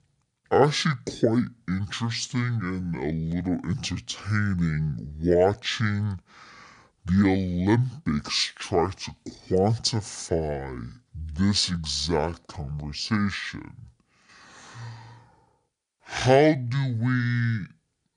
actually quite interesting and a little entertaining watching the olympics try to quantify this exact conversation how do we